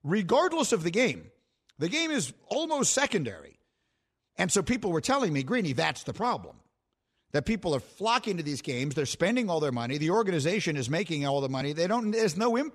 regardless of the game. The game is almost secondary. And so people were telling me, Greeny, that's the problem. That people are flocking to these games, they're spending all their money, the organization is making all the money. They don't, there's, no imp,